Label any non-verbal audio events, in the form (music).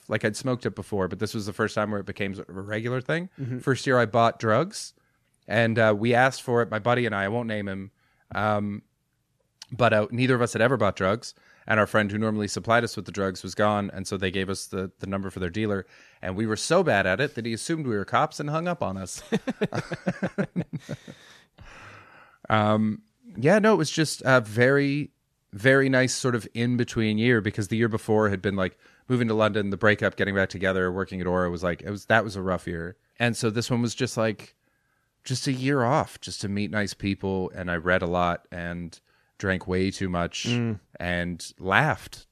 Like I'd smoked it before, but this was the first time where it became a regular thing. Mm-hmm. First year, I bought drugs, and uh, we asked for it. My buddy and I—I I won't name him—but um, uh, neither of us had ever bought drugs. And our friend, who normally supplied us with the drugs, was gone, and so they gave us the the number for their dealer. And we were so bad at it that he assumed we were cops and hung up on us. (laughs) (laughs) um, yeah. No. It was just a very. Very nice sort of in between year because the year before had been like moving to London, the breakup, getting back together, working at Aura was like it was that was a rough year. And so this one was just like just a year off just to meet nice people and I read a lot and drank way too much mm. and laughed.